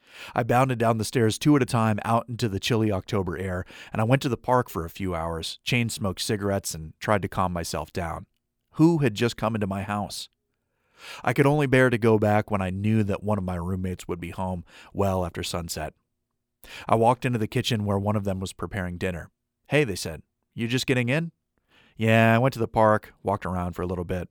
I bounded down the stairs two at a time out into the chilly October air, and I went to the park for a few hours, chain smoked cigarettes, and tried to calm myself down. Who had just come into my house? I could only bear to go back when I knew that one of my roommates would be home well after sunset. I walked into the kitchen where one of them was preparing dinner. Hey, they said, you just getting in? Yeah, I went to the park, walked around for a little bit.